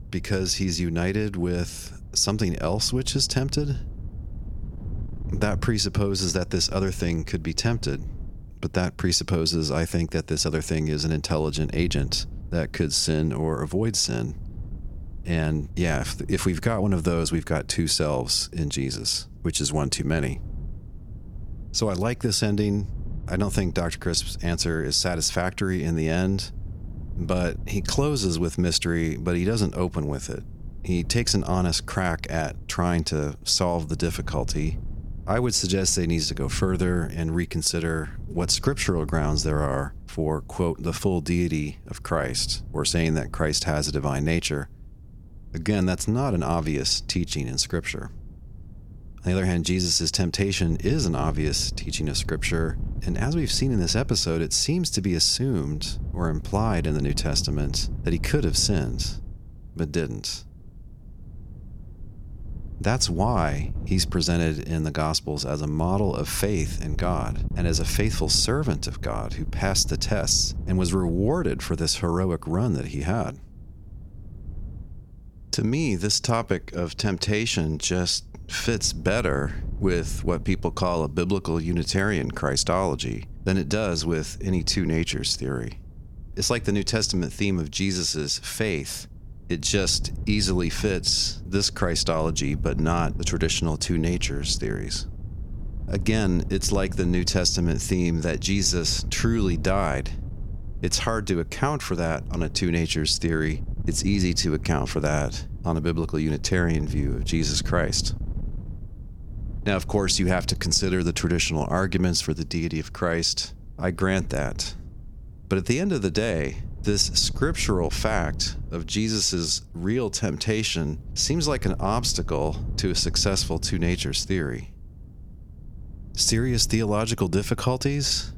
because he's united with something else which is tempted? That presupposes that this other thing could be tempted. But that presupposes, I think, that this other thing is an intelligent agent that could sin or avoid sin. And yeah, if we've got one of those, we've got two selves in Jesus, which is one too many. So I like this ending. I don't think Dr. Crisp's answer is satisfactory in the end, but he closes with mystery, but he doesn't open with it. He takes an honest crack at trying to solve the difficulty. I would suggest they need to go further and reconsider what scriptural grounds there are for, quote, the full deity of Christ, or saying that Christ has a divine nature. Again, that's not an obvious teaching in Scripture. On the other hand, Jesus' temptation is an obvious teaching of Scripture. And as we've seen in this episode, it seems to be assumed or implied in the New Testament that he could have sinned but didn't. That's why he's presented in the Gospels as a model of faith in God and as a faithful servant of God who passed the tests and was rewarded for this heroic run that he had. To me, this topic of temptation just fits better with what people call a biblical Unitarian Christology than it does with any two natures theory. It's like the New Testament theme of Jesus' faith. It just easily fits this Christology, but not the traditional two natures theories. Again, it's like the New Testament theme that Jesus truly died. It's hard to account for that on a two natures theory. It's easy to account for that on a biblical Unitarian view of Jesus Christ. Now, of course, you have to consider the traditional arguments for the deity of Christ. I grant that. But at the end of the day, this scriptural fact of Jesus' real temptation seems like an obstacle to a successful two natures theory. Serious theological difficulties?